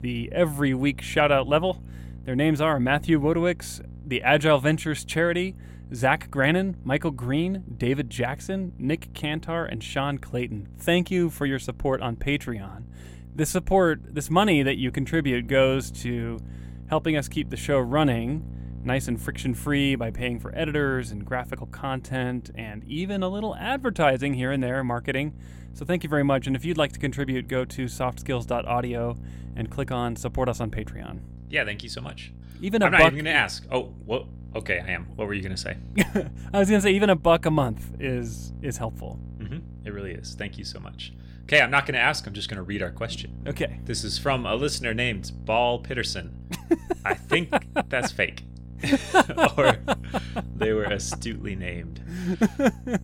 the every week shout out level. Their names are Matthew Wodowicz, the Agile Ventures Charity, Zach Grannon, Michael Green, David Jackson, Nick Cantar, and Sean Clayton. Thank you for your support on Patreon. This support, this money that you contribute, goes to. Helping us keep the show running nice and friction free by paying for editors and graphical content and even a little advertising here and there, marketing. So, thank you very much. And if you'd like to contribute, go to softskills.audio and click on support us on Patreon. Yeah, thank you so much. Even a I'm not, buck. I'm going to ask. Oh, well, okay, I am. What were you going to say? I was going to say, even a buck a month is, is helpful. Mm-hmm. It really is. Thank you so much. Okay, I'm not going to ask. I'm just going to read our question. Okay. This is from a listener named Ball Pitterson. I think that's fake. or they were astutely named.